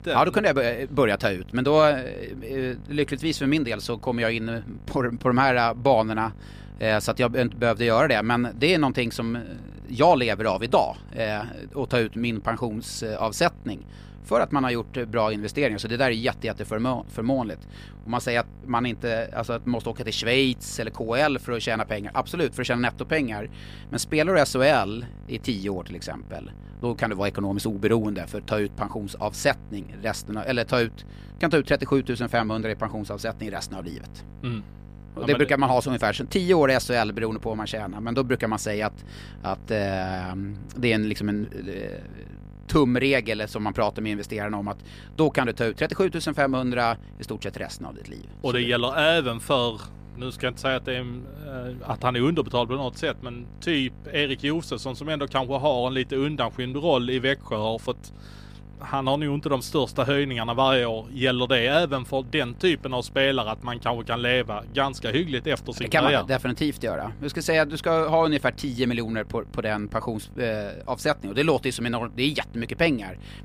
det? Ja, då kunde jag börja ta ut. Men då, lyckligtvis för min del så kom jag in på, på de här banorna. Så att jag inte behövde göra det, men det är någonting som jag lever av idag. Att ta ut min pensionsavsättning för att man har gjort bra investeringar. Så det där är jätteförmånligt. Jätte förmå- Om man säger att man, inte, alltså att man måste åka till Schweiz eller KL för att tjäna pengar. Absolut, för att tjäna nettopengar. Men spelar du i i tio år till exempel. Då kan du vara ekonomiskt oberoende för att ta ut pensionsavsättning. Resten av, eller ta ut, kan ta ut 37 500 i pensionsavsättning resten av livet. Mm. Ja, men... Det brukar man ha så ungefär 10 år i SHL beroende på vad man tjänar. Men då brukar man säga att, att äh, det är en, liksom en äh, tumregel som man pratar med investerarna om. att Då kan du ta ut 37 500 i stort sett resten av ditt liv. Och det, det... gäller även för, nu ska jag inte säga att, det är, att han är underbetald på något sätt, men typ Erik Josefsson som ändå kanske har en lite undanskymd roll i Växjö har fått han har ju inte de största höjningarna varje år. Gäller det även för den typen av spelare att man kanske kan leva ganska hyggligt efter det sin karriär? Det kan plan. man definitivt göra. Jag ska säga att du ska ha ungefär 10 miljoner på, på den pensionsavsättning. Eh, Och det låter ju som en det är jättemycket pengar.